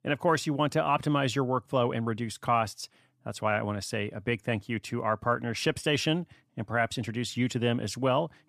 and of course, you want to optimize your workflow and reduce costs. That's why I want to say a big thank you to our partner ShipStation, and perhaps introduce you to them as well.